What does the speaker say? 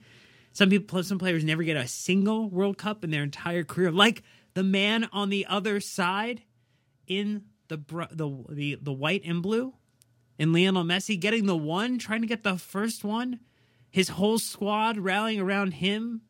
Some people, some players, never get a single World Cup in their entire career. Like the man on the other side in the the the, the white and blue, in Lionel Messi getting the one, trying to get the first one his whole squad rallying around him